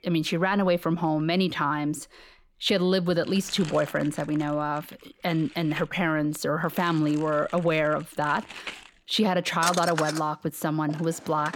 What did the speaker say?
I mean, she ran away from home many times. She had lived with at least two boyfriends that we know of, and, and her parents or her family were aware of that. She had a child out of wedlock with someone who was